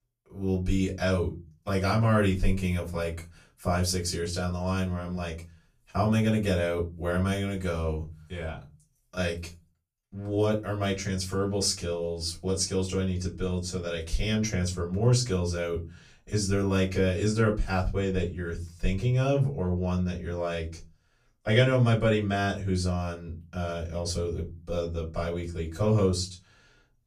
we'll be out. Like I'm already thinking of like five six years down the line where I'm like, how am I gonna get out? Where am I gonna go? Yeah. Like, what are my transferable skills? What skills do I need to build so that I can transfer more skills out? Is there like a is there a pathway that you're thinking of, or one that you're like, like I know my buddy Matt who's on uh, also the, uh, the biweekly co host.